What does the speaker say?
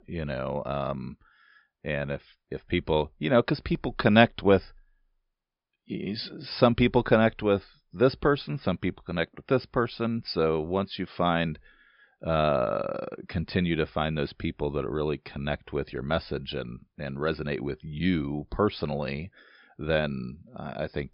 you know. Um, and if if people, you know, because people connect with, some people connect with this person, some people connect with this person. So once you find, uh, continue to find those people that really connect with your message and and resonate with you personally then i think